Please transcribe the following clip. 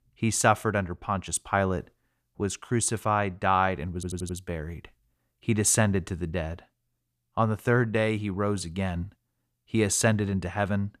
He suffered under Pontius Pilate, was crucified, died, and was buried. He descended to the dead. On the third day, He rose again. He ascended into heaven